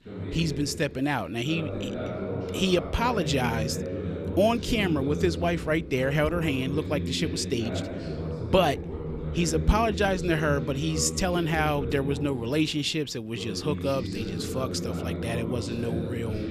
he's been stepping out now he he apologized on camera with his wife right there held her hand looked like the shit was staged but He's apologizing to her but he's telling how there was no relationships it was just hookups, they just fuck stuff like that. It wasn't no real